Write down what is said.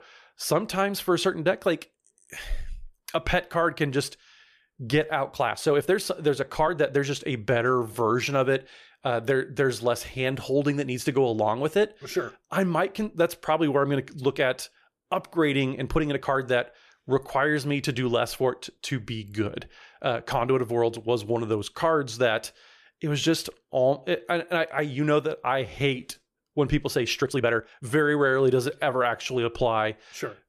sometimes for a certain deck like a pet card can just get out class so if there's there's a card that there's just a better version of it uh there there's less hand holding that needs to go along with it well, sure i might can that's probably where i'm going to look at upgrading and putting in a card that requires me to do less for it to, to be good uh conduit of worlds was one of those cards that it was just all it, and I, I you know that i hate when people say strictly better very rarely does it ever actually apply sure uh,